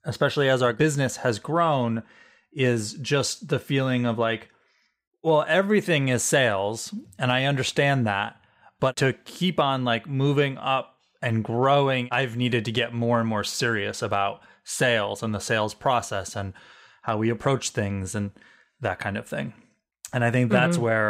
especially as our business has grown is just the feeling of like well, everything is sales, and I understand that. But to keep on like moving up and growing, I've needed to get more and more serious about sales and the sales process and how we approach things and that kind of thing. And I think that's mm-hmm.